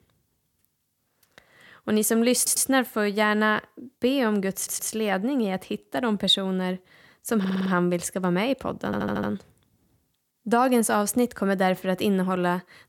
Och Ni som lyssnar får gärna be om Guds ledning i att hitta de personer som han vill ska vara med i podden. Dagens avsnitt kommer därför att innehålla